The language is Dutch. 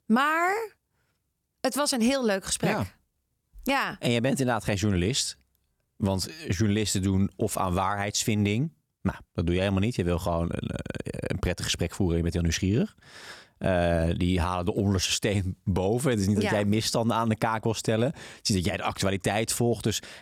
Maar het was een heel leuk gesprek. Ja. ja. En jij bent inderdaad geen journalist, want journalisten doen of aan waarheidsvinding. Nou, dat doe je helemaal niet. Je wil gewoon een, een prettig gesprek voeren. Je bent heel nieuwsgierig. Uh, die halen de onderste steen boven. Het is niet ja. dat jij misstanden aan de kaak wil stellen. Het is niet dat jij de actualiteit volgt. Dus,